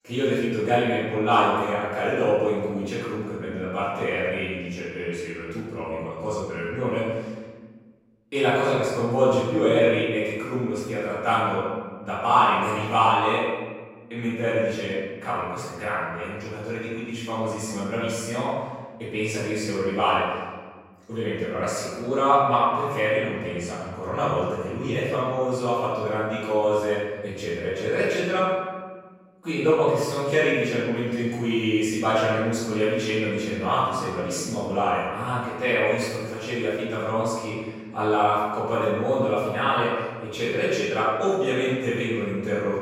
che io ho definito galli nel pollaio. Che accade dopo, in cui c'è Krum che prende da parte Harry e gli dice: eh, Sì, tu provi qualcosa per Ermione. E la cosa che sconvolge più Harry è che Krum lo stia trattando da pari, da rivale, E mentre Harry dice, cavolo, questo è grande, è un giocatore di Quidditch famosissimo, è bravissimo, e pensa che io sia un rivale. Ovviamente lo rassicura, ma perché Harry non pensa ancora una volta che lui è famoso, ha fatto grandi cose, eccetera, eccetera, eccetera. Quindi dopo che si sono chiariti c'è il momento in cui si baciano i muscoli a vicenda, dicendo, ah, tu sei bravissimo a volare, ah, anche te, ho visto che facevi la finta Vronsky... Alla Coppa del Mondo, alla finale, eccetera, eccetera, ovviamente vengono